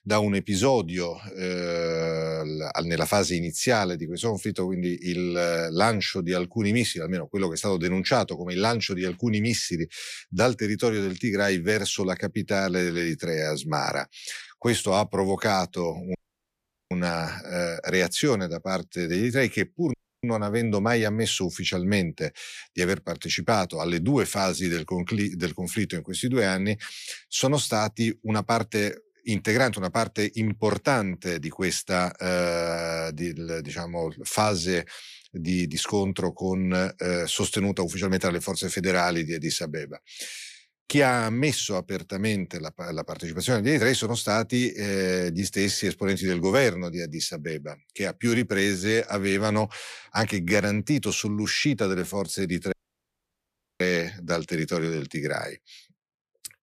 da un episodio eh, nella fase iniziale di questo conflitto, quindi il lancio di alcuni missili. Almeno quello che è stato denunciato come il lancio di alcuni missili dal territorio del Tigray verso la capitale dell'Eritrea, Smara. Questo ha provocato una eh, reazione da parte degli israeliani che pur non avendo mai ammesso ufficialmente di aver partecipato alle due fasi del, concli- del conflitto in questi due anni, sono stati una parte integrante, una parte importante di questa eh, di, diciamo, fase di, di scontro con, eh, sostenuta ufficialmente dalle forze federali di Addis Abeba. Chi ha ammesso apertamente la, la partecipazione degli Eritreji sono stati eh, gli stessi esponenti del governo di Addis Abeba, che a più riprese avevano anche garantito sull'uscita delle forze di tre dal territorio del Tigray.